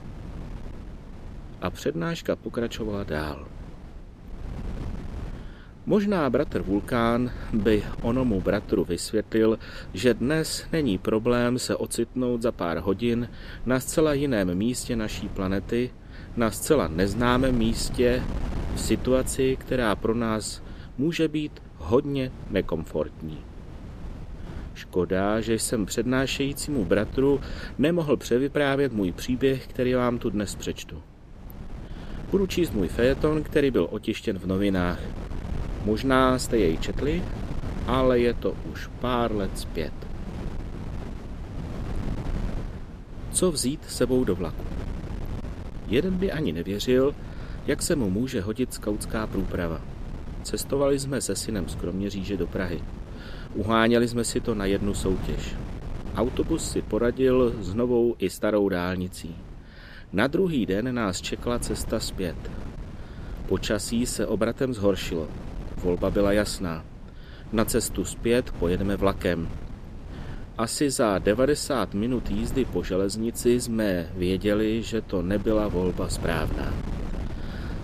A přednáška pokračovala dál. Možná bratr Vulkán by onomu bratru vysvětlil, že dnes není problém se ocitnout za pár hodin na zcela jiném místě naší planety, na zcela neznámém místě, v situaci, která pro nás může být hodně nekomfortní. Škoda, že jsem přednášejícímu bratru nemohl převyprávět můj příběh, který vám tu dnes přečtu. Budu číst můj fejeton, který byl otištěn v novinách. Možná jste jej četli, ale je to už pár let zpět. Co vzít sebou do vlaku? Jeden by ani nevěřil, jak se mu může hodit skautská průprava. Cestovali jsme se synem skromně říže do Prahy. Uháněli jsme si to na jednu soutěž. Autobus si poradil s novou i starou dálnicí. Na druhý den nás čekla cesta zpět. Počasí se obratem zhoršilo. Volba byla jasná. Na cestu zpět pojedeme vlakem. Asi za devadesát minut jízdy po železnici jsme věděli, že to nebyla volba správná.